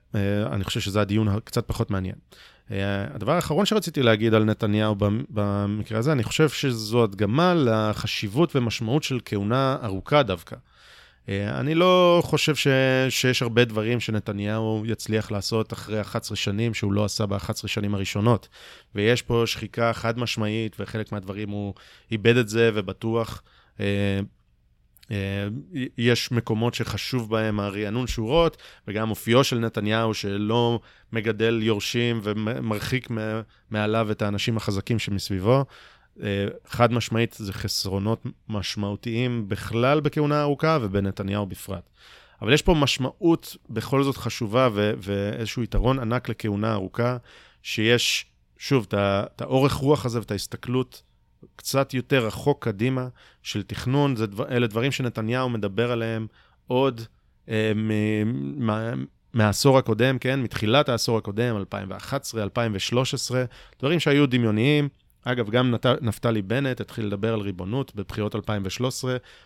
אני חושב שזה הדיון הקצת פחות מעניין. הדבר האחרון שרציתי להגיד על נתניהו במקרה הזה, אני חושב שזו הדגמה לחשיבות ומשמעות של כהונה ארוכה דווקא. אני לא חושב ש... שיש הרבה דברים שנתניהו יצליח לעשות אחרי 11 שנים שהוא לא עשה ב-11 שנים הראשונות. ויש פה שחיקה חד משמעית, וחלק מהדברים הוא איבד את זה, ובטוח אה, אה, יש מקומות שחשוב בהם הרענון שורות, וגם אופיו של נתניהו שלא מגדל יורשים ומרחיק מעליו את האנשים החזקים שמסביבו. Uh, חד משמעית זה חסרונות משמעותיים בכלל בכהונה ארוכה ובנתניהו בפרט. אבל יש פה משמעות בכל זאת חשובה ו- ואיזשהו יתרון ענק לכהונה ארוכה, שיש, שוב, את ת- ת- raining- האורך ות- רוח הזה הורך ואת ההסתכלות קצת יותר רחוק קדימה של תכנון. אלה דברים שנתניהו מדבר עליהם עוד מהעשור הקודם, כן? מתחילת העשור הקודם, 2011, 2013, דברים שהיו דמיוניים. אגב, גם נפתלי בנט התחיל לדבר על ריבונות בבחירות